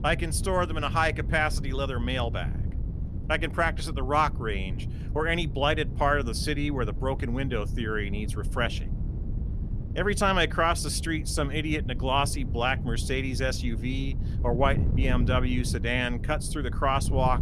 i can store them in a high capacity leather mail bag I can practice at the rock range or any blighted part of the city where the broken window theory needs refreshing. Every time I cross the street, some idiot in a glossy black Mercedes SUV or white BMW sedan cuts through the